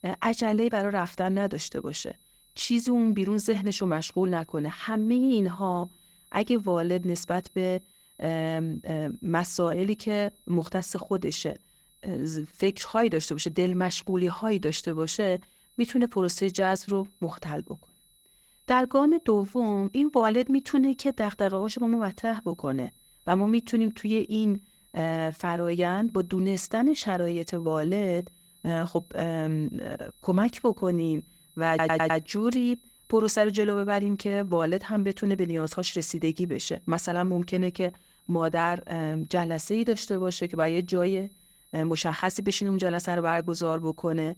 اجنده برای رفتن نداشته باشه چیزی اون بیرون ذهنش رو مشغول نکنه همه اینها اگه والد نسبت به مسائلی که مختص خودشه فکرهایی داشته باشه دل داشته باشه میتونه پروسه جذب رو مختل بکنه در گام دوم این والد میتونه که دقدقه رو با مطرح بکنه و ما میتونیم توی این فرایند با دونستن شرایط والد خب کمک بکنیم و جوری پروسه رو جلو ببریم که والد هم بتونه به نیازهاش رسیدگی بشه مثلا ممکنه که مادر جلسه ای داشته باشه که یه جای مشخصی بشین اون جلسه رو برگزار بکنه